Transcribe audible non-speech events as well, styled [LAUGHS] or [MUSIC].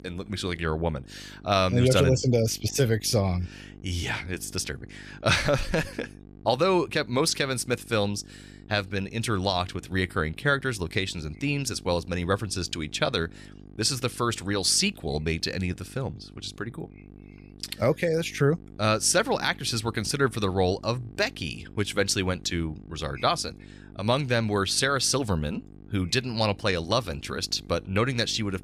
and look, me like you're a woman. Um, and you have to listen to a specific song, yeah, it's disturbing. Uh, [LAUGHS] Although kept most Kevin Smith films have been interlocked with reoccurring characters, locations, and themes, as well as many references to each other, this is the first real sequel made to any of the films, which is pretty cool. Okay, that's true. Uh, several actresses were considered for the role of Becky, which eventually went to Rosario Dawson, among them were Sarah Silverman. Who didn't want to play a love interest, but noting that she would